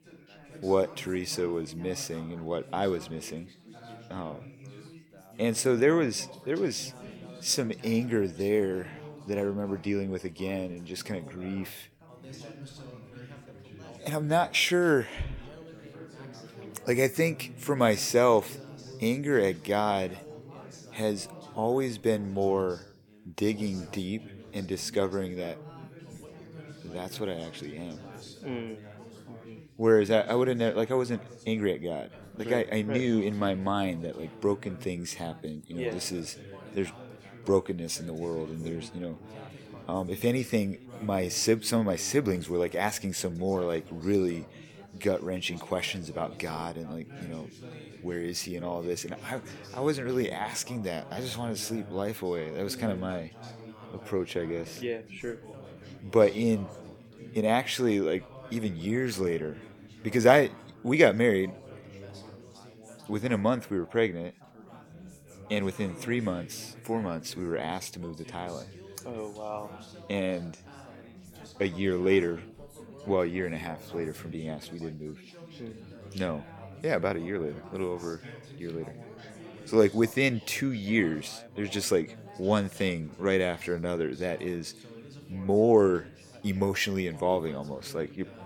what teresa was missing and what i was missing um, and so there was there was some anger there that i remember dealing with again and just kind of grief and I'm not sure, like, I think for myself, anger at God has always been more digging deep and discovering that that's what I actually am. Mm-hmm. Whereas I, I wouldn't, like, I wasn't angry at God. Like, right, I, I right. knew in my mind that, like, broken things happen. You know, yeah. this is, there's brokenness in the world, and there's, mm-hmm. you know, um, if anything, my sib- some of my siblings were like asking some more like really gut-wrenching questions about God and like you know where is he and all this and I I wasn't really asking that. I just wanted to sleep life away. That was kind mm-hmm. of my approach I guess. yeah, sure. but in in actually like even years later, because I we got married within a month we were pregnant and within three months, four months we were asked to move to Thailand. Oh wow! And a year later, well, a year and a half later from being asked, we did move. Hmm. No, yeah, about a year later, a little over a year later. So, like within two years, there's just like one thing right after another that is more emotionally involving. Almost like